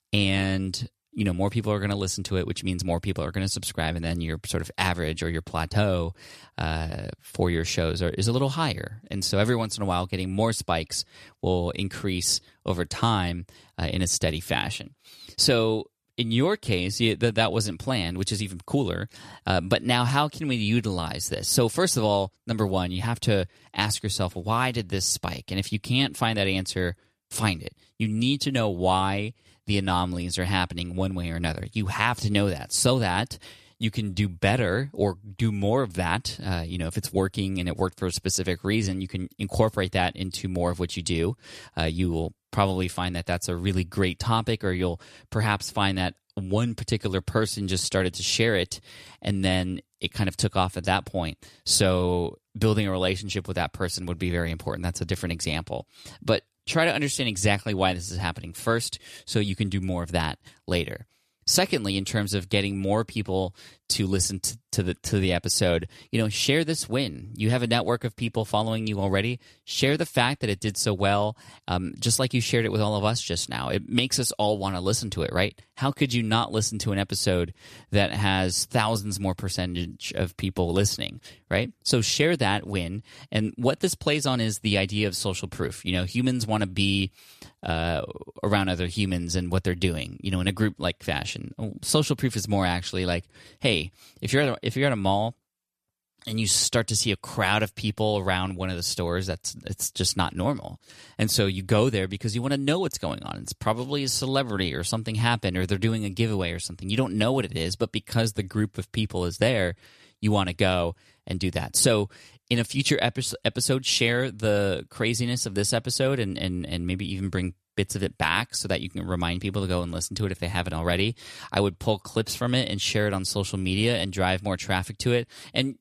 and you know, more people are going to listen to it, which means more people are going to subscribe, and then your sort of average or your plateau uh, for your shows are, is a little higher. And so, every once in a while, getting more spikes will increase over time uh, in a steady fashion. So, in your case, yeah, th- that wasn't planned, which is even cooler. Uh, but now, how can we utilize this? So, first of all, number one, you have to ask yourself, why did this spike? And if you can't find that answer, Find it. You need to know why the anomalies are happening one way or another. You have to know that so that you can do better or do more of that. Uh, you know, if it's working and it worked for a specific reason, you can incorporate that into more of what you do. Uh, you will probably find that that's a really great topic, or you'll perhaps find that one particular person just started to share it and then it kind of took off at that point. So, building a relationship with that person would be very important. That's a different example. But Try to understand exactly why this is happening first so you can do more of that later. Secondly, in terms of getting more people to listen to. To the, to the episode, you know, share this win. you have a network of people following you already. share the fact that it did so well, um, just like you shared it with all of us just now. it makes us all want to listen to it, right? how could you not listen to an episode that has thousands more percentage of people listening, right? so share that win. and what this plays on is the idea of social proof. you know, humans want to be uh, around other humans and what they're doing, you know, in a group-like fashion. social proof is more actually like, hey, if you're if you're at a mall and you start to see a crowd of people around one of the stores, that's it's just not normal. And so you go there because you want to know what's going on. It's probably a celebrity or something happened, or they're doing a giveaway or something. You don't know what it is, but because the group of people is there, you want to go and do that. So, in a future episode, share the craziness of this episode and and and maybe even bring bits of it back so that you can remind people to go and listen to it if they haven't already i would pull clips from it and share it on social media and drive more traffic to it and